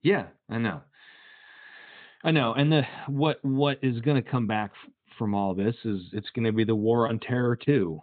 yeah, I know i know and the what what is going to come back f- from all of this is it's going to be the war on terror too